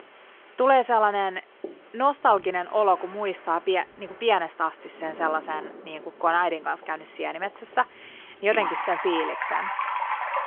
Tulee sellainen... Nostalginen olo, kun muistaa pienestä asti sen sellaisen, kun on äidin kanssa käynyt sienimetsässä, niin jotenkin sen fiiliksen